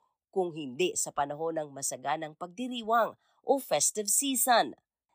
kung hindi sa panahon ng masaganang pagdiriwang o festive season?